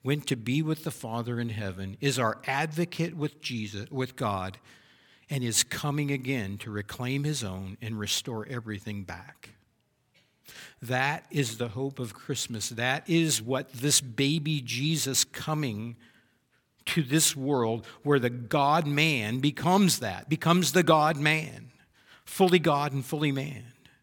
went to be with the father in heaven is our advocate with jesus with god and is coming again to reclaim his own and restore everything back that is the hope of Christmas. That is what this baby Jesus coming to this world where the God man becomes that, becomes the God man, fully God and fully man.